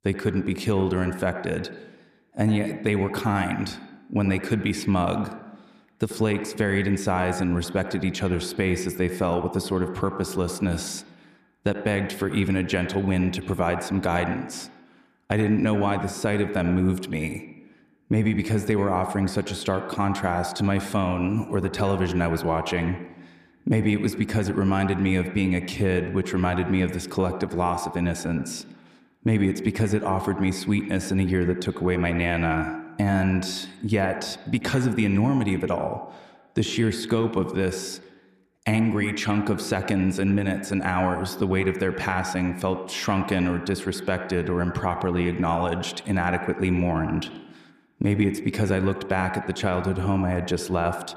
they couldn't be killed or infected, and yet they were kind. When they could be smug. The flakes varied in size and respected each other's space as they fell with a sort of purposelessness that begged for even a gentle wind to provide some guidance. I didn't know why the sight of them moved me. Maybe because they were offering such a stark contrast to my phone or the television I was watching. Maybe it was because it reminded me of being a kid, which reminded me of this collective loss of innocence. Maybe it's because it offered me sweetness in a year that took away my nana. And yet, because of the enormity of it all, the sheer scope of this angry chunk of seconds and minutes and hours, the weight of their passing felt shrunken or disrespected or improperly acknowledged, inadequately mourned. Maybe it's because I looked back at the childhood home I had just left